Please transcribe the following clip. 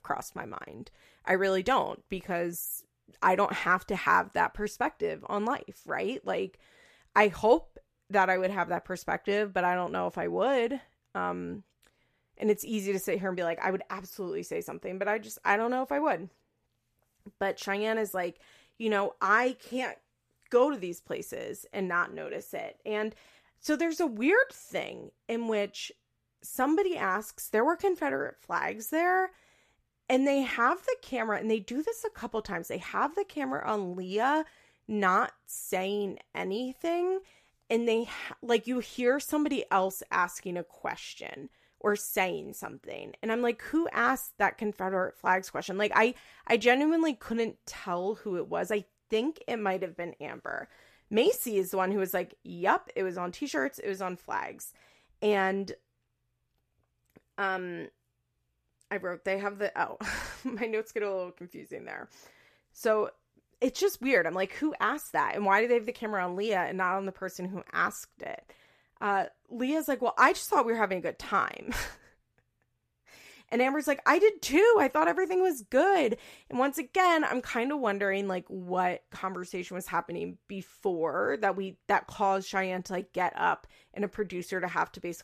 crossed my mind. I really don't because I don't have to have that perspective on life, right? Like, I hope that i would have that perspective but i don't know if i would um and it's easy to sit here and be like i would absolutely say something but i just i don't know if i would but cheyenne is like you know i can't go to these places and not notice it and so there's a weird thing in which somebody asks there were confederate flags there and they have the camera and they do this a couple times they have the camera on leah not saying anything and they ha- like you hear somebody else asking a question or saying something and i'm like who asked that confederate flags question like i i genuinely couldn't tell who it was i think it might have been amber macy is the one who was like yep it was on t-shirts it was on flags and um i wrote they have the oh my notes get a little confusing there so it's just weird i'm like who asked that and why do they have the camera on leah and not on the person who asked it uh, leah's like well i just thought we were having a good time and amber's like i did too i thought everything was good and once again i'm kind of wondering like what conversation was happening before that we that caused cheyenne to like get up and a producer to have to